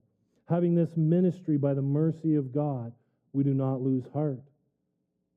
having this ministry by the mercy of God, we do not lose heart,